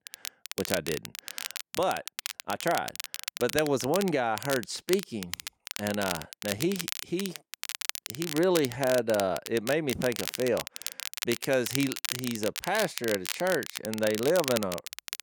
which I didn't, but I tried but there was one guy i heard speaking and uh now he he he really had uh it made me think of phil because he he's a pastor at a church and they live in a